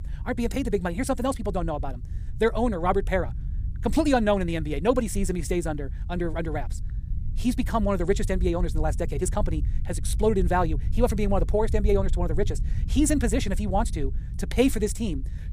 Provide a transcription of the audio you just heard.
aren't being paid the big money here's something else people don't know about them their owner robert pera completely unknown in the nba nobody sees him he stays under under under wraps He's become one of the richest NBA owners in the last decade. His company has exploded in value. He went from being one of the poorest NBA owners to one of the richest. He's in position if he wants to to pay for this team.